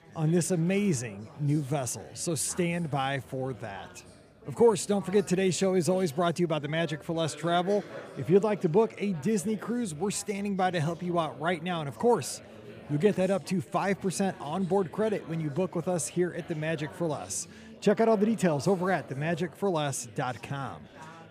on this amazing new vessel. So stand by for that. Of course, don't forget today's show is always brought to you by the Magic for Less Travel. If you'd like to book a Disney cruise, we're standing by to help you out right now. And of course, you'll get that up to 5% onboard credit when you book with us here at the Magic for Less. Check out all the details over at themagicforless.com.